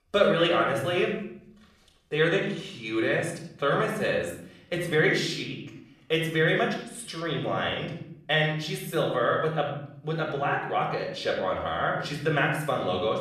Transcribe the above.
But really, honestly, they are the cutest thermoses. It's very chic. It's very much streamlined and she's silver with a with a black rocket ship on her. She's the Max Fun logo.